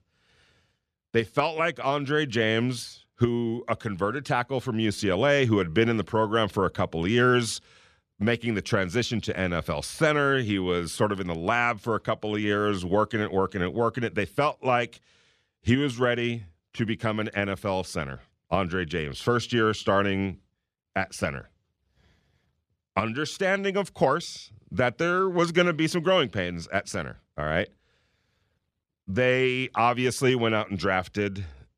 They felt like Andre James, who a converted tackle from UCLA, who had been in the program for a couple of years, making the transition to NFL center. He was sort of in the lab for a couple of years, working it, working it, working it. They felt like he was ready to become an NFL center. Andre James, first year starting at center. Understanding, of course, that there was going to be some growing pains at center. All right. They obviously went out and drafted